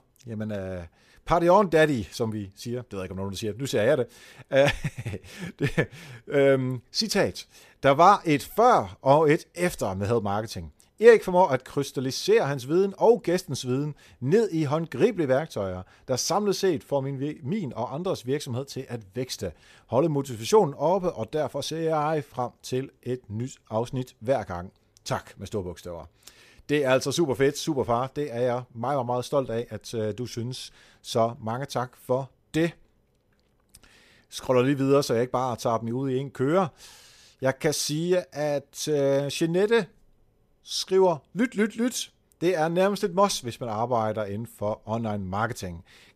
jamen øh, party on daddy, som vi siger. Det ved jeg ikke, om nogen der siger det. Nu siger jeg det. Øh, det øhm, citat. Der var et før og et efter med marketing. Ikke formår at krystallisere hans viden og gæstens viden ned i håndgribelige værktøjer, der samlet set får min, min, og andres virksomhed til at vækste. Holde motivationen oppe, og derfor ser jeg frem til et nyt afsnit hver gang. Tak med store bogstaver. Det er altså super fedt, super far. Det er jeg meget, meget, meget stolt af, at du synes. Så mange tak for det. Skruller lige videre, så jeg ikke bare tager dem ud i en køre. Jeg kan sige, at Jeanette skriver, lyt, lyt, lyt. Det er nærmest et must, hvis man arbejder inden for online marketing.